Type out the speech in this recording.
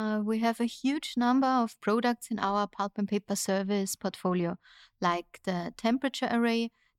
we have a huge number of products in our pulp and paper service portfolio, like the temperature array,